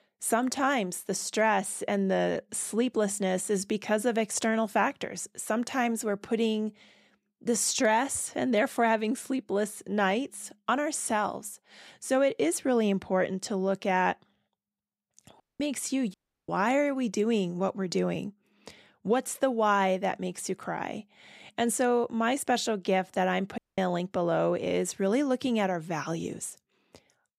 sometimes the stress and the sleeplessness is because of external factors. Sometimes we're putting the stress and therefore having sleepless nights on ourselves. So it is really important to look at what makes you you. Why are we doing what we're doing? What's the why that makes you cry? And so, my special gift that I'm putting in a link below is really looking at our values.